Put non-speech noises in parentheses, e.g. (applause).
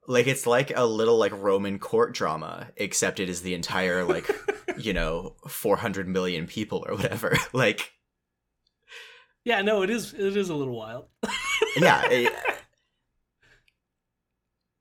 like it's like a little like Roman court drama, except it is the entire like, (laughs) you know, 400 million people or whatever. Like yeah, no, it is it is a little wild. (laughs) yeah. It,